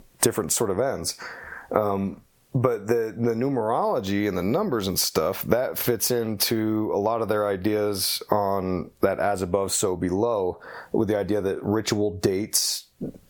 different sort of ends. Um, but the, the numerology and the numbers and stuff, that fits into a lot of their ideas on that as above, so below with the idea that ritual dates